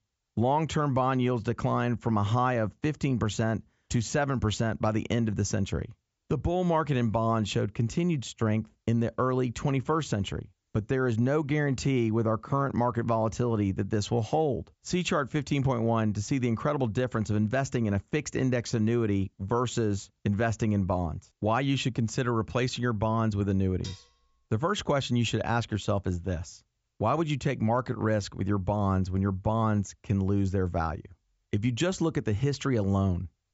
Long term bond yields declined from a high of 15% to 7% by the end of the century. The bull market in bonds showed continued strength in the early 21st century. But there is no guarantee with our current market volatility that this will hold. See chart 15.1 to see the incredible difference of investing in a fixed index annuity versus investing in bonds. Why you should consider replacing your bonds with annuities. The first question you should ask yourself is this Why would you take market risk with your bonds when your bonds can lose their value? If you just look at the history alone,